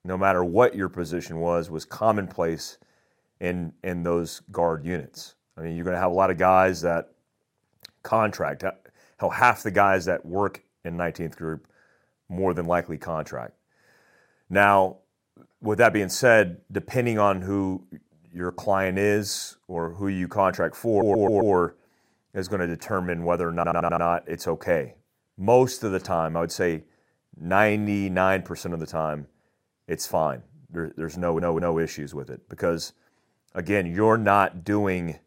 no matter what your position was, was commonplace in, in those guard units. i mean, you're going to have a lot of guys that contract. half the guys that work in 19th group more than likely contract. now, with that being said, depending on who your client is or who you contract for, is going to determine whether or not it's okay. Most of the time, I would say ninety-nine percent of the time, it's fine. There, there's no issues with it because, again, you're not doing,